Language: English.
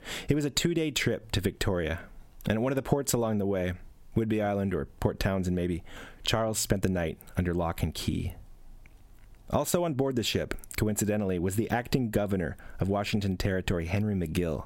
It was a two-day trip to Victoria, and at one of the ports along the way, Woodby Island or Port Townsend maybe, Charles spent the night under lock and key. Also on board the ship, coincidentally, was the acting governor of Washington Territory, Henry McGill.